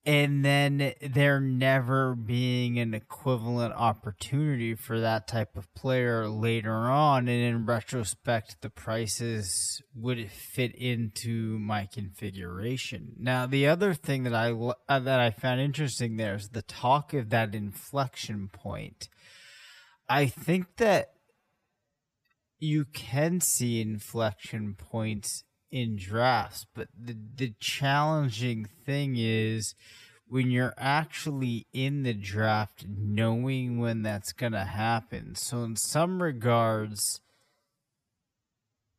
and then there never being an equivalent opportunity for that type of player later on. And in retrospect, the prices would it fit into my configuration. Now, the other thing that I that I found interesting there is the talk of that inflection point. I think that you can see inflection points in drafts, but the, the challenging thing is when you're actually in the draft, knowing when that's going to happen. So, in some regards,